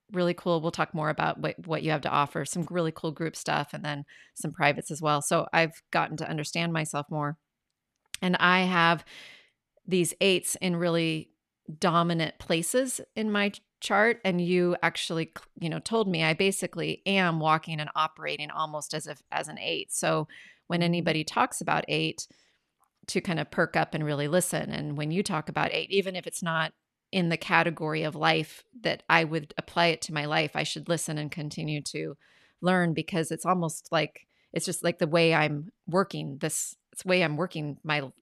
really cool we'll talk more about what, what you have to offer some really cool group stuff and then some privates as well so i've gotten to understand myself more and i have these eights in really dominant places in my chart and you actually you know told me i basically am walking and operating almost as if as an eight so when anybody talks about eight to kind of perk up and really listen and when you talk about eight even if it's not in the category of life that i would apply it to my life i should listen and continue to learn because it's almost like it's just like the way i'm working this it's the way i'm working my